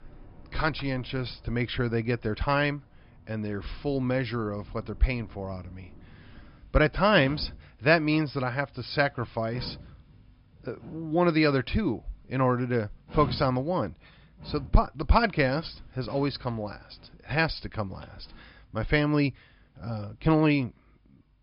conscientious to make sure they get their time and their full measure of what they're paying for out of me but at times that means that I have to sacrifice one of the other two in order to focus on the one so the po- the podcast has always come last it has to come last my family uh, can only